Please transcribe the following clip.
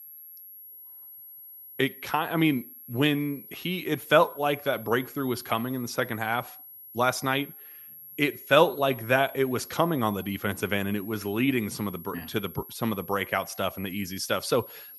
it kind i mean when he it felt like that breakthrough was coming in the second half last night it felt like that it was coming on the defensive end and it was leading some of the to the some of the breakout stuff and the easy stuff so